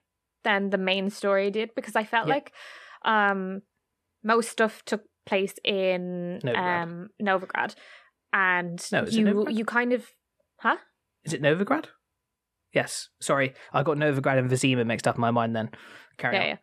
than the main story did because I felt yeah. like um most stuff took place in Novigrad. um Novigrad. And no, you Novigrad? you kind of Huh? Is it Novograd? Yes, sorry, I got Novigrad and Vizima mixed up in my mind. Then carry yeah, on. Yeah,